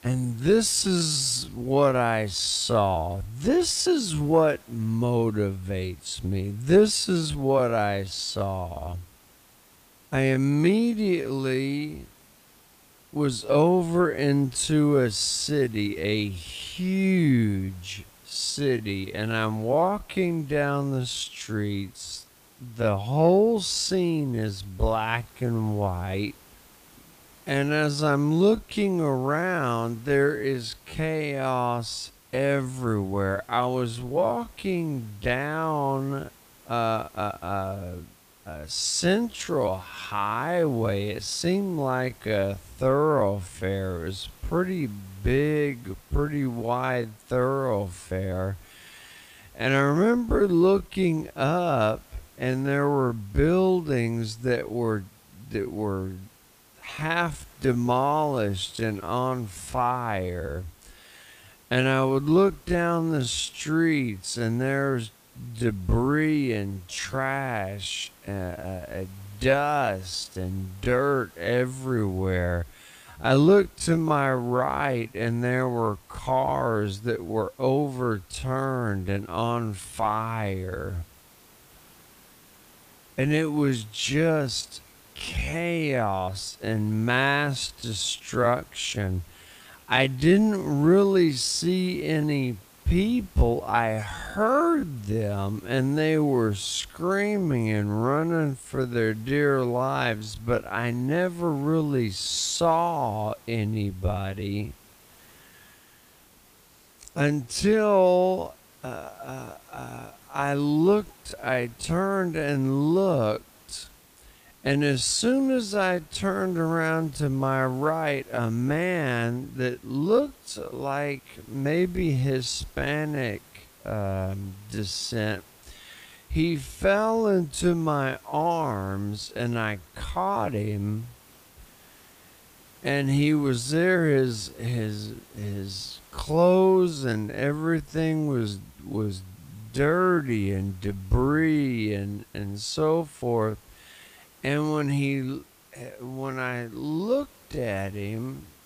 And this is what I saw. This is what motivates me. This is what I saw. I immediately was over into a city, a huge city, and I'm walking down the streets. The whole scene is black and white. And as I'm looking around, there is chaos everywhere. I was walking down a, a, a central highway. It seemed like a thoroughfare. It was a pretty big, pretty wide thoroughfare. And I remember looking up, and there were buildings that were, that were half demolished and on fire. And I would look down the streets, and there's debris and trash, and dust and dirt everywhere. I looked to my right, and there were cars that were overturned and on fire and it was just chaos and mass destruction i didn't really see any people i heard them and they were screaming and running for their dear lives but i never really saw anybody until uh, i looked i turned and looked and as soon as i turned around to my right a man that looked like maybe hispanic um, descent he fell into my arms and i caught him and he was there, his, his, his clothes and everything was, was dirty and debris and, and so forth. And when, he, when I looked at him,